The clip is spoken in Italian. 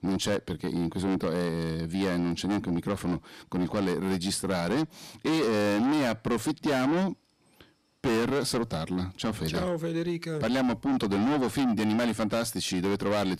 non c'è perché in questo momento è via e non c'è neanche un microfono con il quale registrare. e eh, Ne approfittiamo per salutarla. Ciao, Fede. Ciao, Federica. Parliamo appunto del nuovo film di Animali Fantastici, dove trovarle